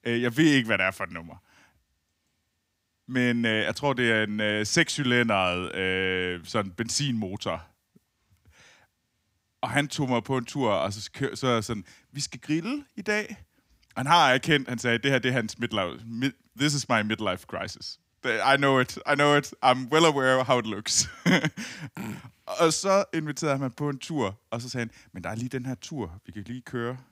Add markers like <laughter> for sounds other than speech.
Jeg ved ikke, hvad det er for et nummer. Men jeg tror, det er en sekscylinderet benzinmotor. Og han tog mig på en tur, og så er så sådan, vi skal grille i dag. Han har erkendt, han sagde, det her det er hans midlife. Mid- This is my midlife crisis. I know it, I know it. I'm well aware of how it looks. <laughs> <laughs> <laughs> og så inviterede han mig på en tur, og så sagde han, men der er lige den her tur, vi kan lige køre